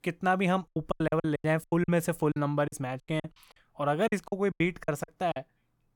कितना भी हम ऊपर लेवल ले जाएं फुल में से फुल नंबर इस मैच के हैं और अगर इसको कोई बीट कर सकता है